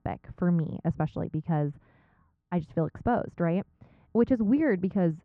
for me, especially because I just feel exposed, right? Which is weird because